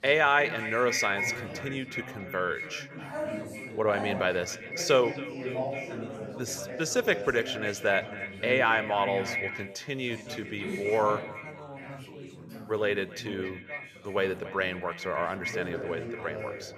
AI and neuroscience continue to converge. What do I mean by this? So, the specific prediction is that AI models will continue to be more related to the way that the brain works or our understanding of the way that the brain works